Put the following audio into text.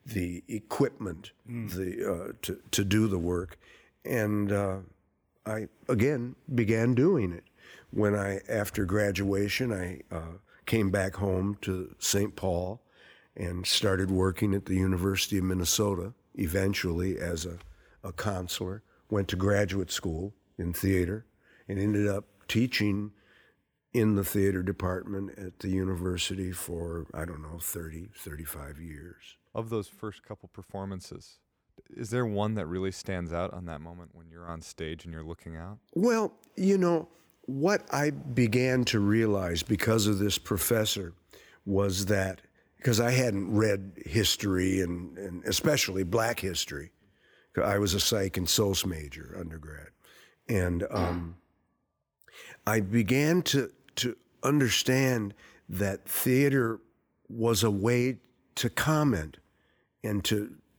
the equipment mm-hmm. the uh, to, to do the work, and uh i again began doing it when i after graduation i uh, came back home to st paul and started working at the university of minnesota eventually as a, a counselor went to graduate school in theater and ended up teaching in the theater department at the university for i don't know 30 35 years of those first couple performances is there one that really stands out on that moment when you're on stage and you're looking out? Well, you know, what I began to realize because of this professor was that because I hadn't read history and, and especially Black history, I was a psych and soul's major undergrad, and um, yeah. I began to to understand that theater was a way to comment and to.